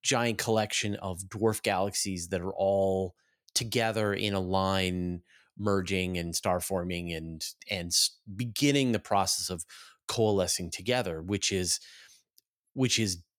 giant collection of dwarf galaxies that are all together in a line merging and star forming and and beginning the process of Coalescing together, which is which is